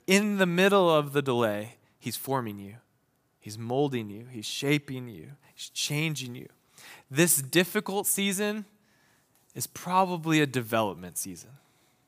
In the middle of the delay, he's forming you. He's molding you. He's shaping you. He's changing you. This difficult season is probably a development season.